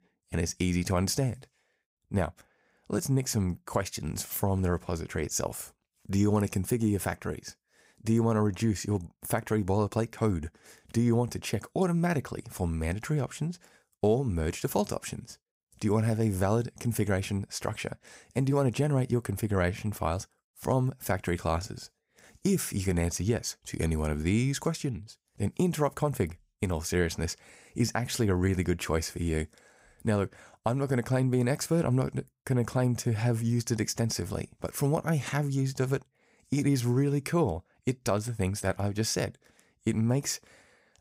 and is easy to understand. Now, let's nick some questions from the repository itself. Do you want to configure your factories? Do you want to reduce your factory boilerplate code? Do you want to check automatically for mandatory options or merge default options? Do you want to have a valid configuration structure, and do you want to generate your configuration files? From factory classes. If you can answer yes to any one of these questions, then interrupt config, in all seriousness, is actually a really good choice for you. Now, look, I'm not going to claim to be an expert. I'm not going to claim to have used it extensively. But from what I have used of it, it is really cool. It does the things that I've just said. It makes